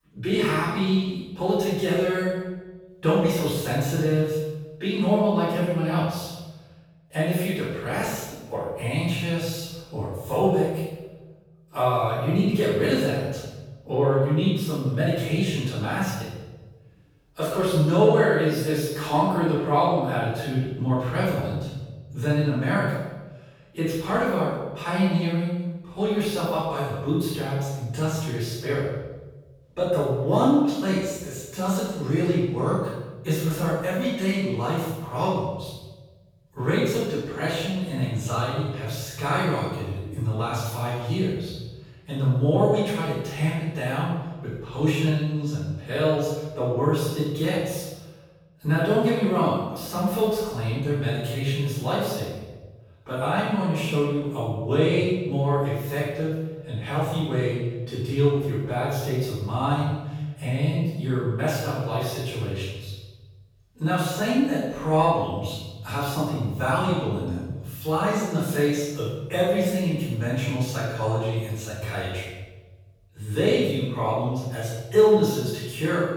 be happy, pull it together, don't be so sensitive, be normal like everyone else. And if you're depressed or anxious or phobic, uh, you need to get rid of that or you need some medication to mask it. Of course, nowhere is this conquer the problem attitude more prevalent than in America. It's part of our pioneering, pull yourself up by the bootstraps, industrious spirit. But the one place this doesn't really work is with our everyday life problems. Rates of depression and anxiety have skyrocketed in the last five years. And the more we try to tamp it down with potions and pills, the worse it gets. Now, don't get me wrong, some folks claim their medication is life saving. But I'm going to show you a way more effective and healthy way to deal with your bad states of mind and your messed up life situations. Now, saying that problems have something valuable in them flies in the face of everything in conventional psychology and psychiatry. They view problems as illnesses to cure,